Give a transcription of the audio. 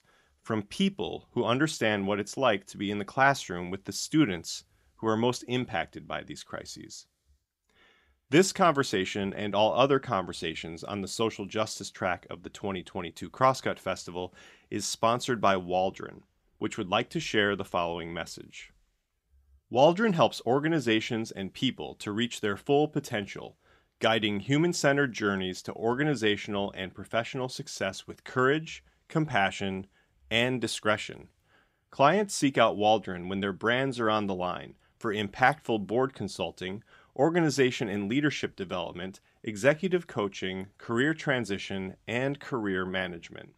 from people who understand what it's like to be in the classroom with the students who are most impacted by these crises. This conversation and all other conversations on the social justice track of the 2022 Crosscut Festival is sponsored by Waldron, which would like to share the following message. Waldron helps organizations and people to reach their full potential, guiding human centered journeys to organizational and professional success with courage, compassion, and discretion. Clients seek out Waldron when their brands are on the line for impactful board consulting. Organization and leadership development, executive coaching, career transition, and career management.